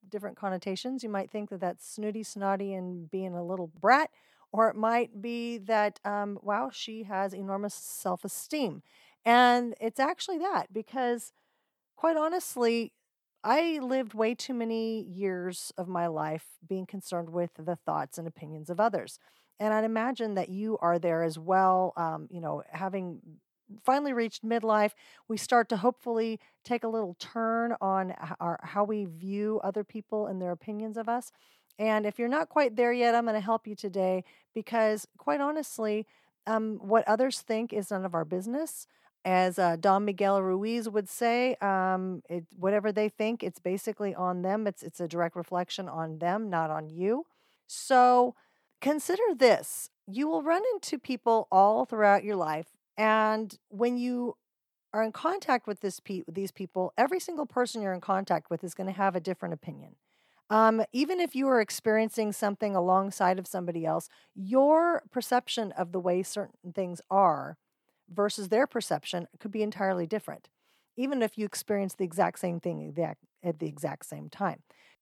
different connotations. You might think that that's snooty, snotty, and being a little brat, or it might be that, um, wow, she has enormous self esteem. And it's actually that because, quite honestly, I lived way too many years of my life being concerned with the thoughts and opinions of others. And I'd imagine that you are there as well, um, you know, having. Finally reached midlife, we start to hopefully take a little turn on our how we view other people and their opinions of us and if you're not quite there yet, i 'm going to help you today because quite honestly, um, what others think is none of our business, as uh, Don Miguel Ruiz would say um it, whatever they think it's basically on them it's it's a direct reflection on them, not on you. So consider this: you will run into people all throughout your life. And when you are in contact with this pe- these people, every single person you 're in contact with is going to have a different opinion, um, even if you are experiencing something alongside of somebody else. Your perception of the way certain things are versus their perception could be entirely different, even if you experience the exact same thing at the exact same time.